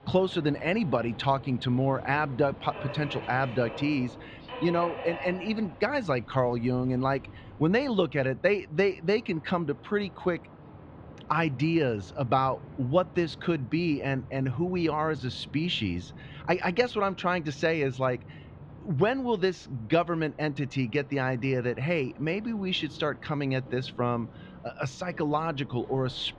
closer than anybody talking to more abduct, potential abductees you know and and even guys like carl jung and like when they look at it they they they can come to pretty quick ideas about what this could be and and who we are as a species. I I guess what I'm trying to say is like, when will this government entity get the idea that hey, maybe we should start coming at this from a a psychological or a